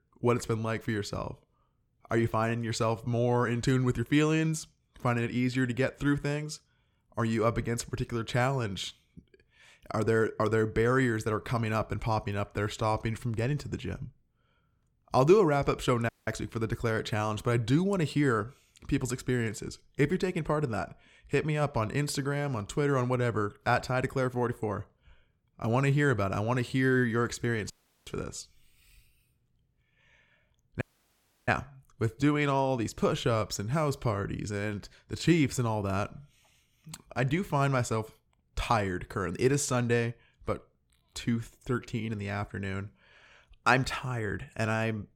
what it's been like for yourself. Are you finding yourself more in tune with your feelings? Finding it easier to get through things? Are you up against a particular challenge? Are there are there barriers that are coming up and popping up that are stopping from getting to the gym? I'll do a wrap-up show next week for the declare it challenge, but I do wanna hear People's experiences. If you're taking part in that, hit me up on Instagram, on Twitter, on whatever, at Tie forty four. I wanna hear about it. I wanna hear your experience for this. Now, with doing all these push-ups and house parties and the chiefs and all that, I do find myself tired currently. It is Sunday, but two thirteen in the afternoon. I'm tired and I'm